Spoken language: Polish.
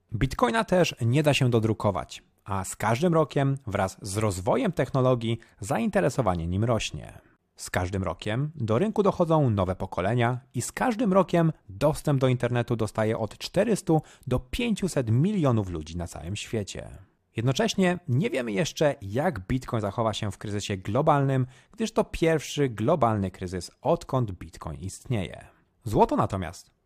Bitcoina też nie da się dodrukować, a z każdym rokiem wraz z rozwojem technologii zainteresowanie nim rośnie. Z każdym rokiem do rynku dochodzą nowe pokolenia i z każdym rokiem dostęp do internetu dostaje od 400 do 500 milionów ludzi na całym świecie. Jednocześnie nie wiemy jeszcze, jak bitcoin zachowa się w kryzysie globalnym, gdyż to pierwszy globalny kryzys odkąd bitcoin istnieje. Złoto natomiast